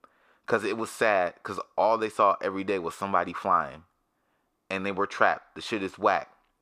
Cause it was sad, cause all they saw every day was somebody flying. And they were trapped, the shit is whack.